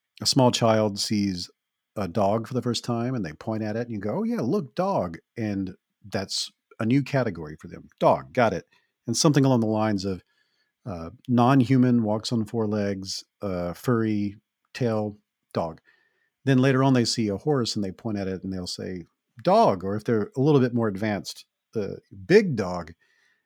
uh, a small child sees. A dog for the first time, and they point at it, and you go, Oh, yeah, look, dog. And that's a new category for them dog, got it. And something along the lines of uh, non human, walks on four legs, uh, furry tail, dog. Then later on, they see a horse, and they point at it, and they'll say, Dog. Or if they're a little bit more advanced, uh, big dog.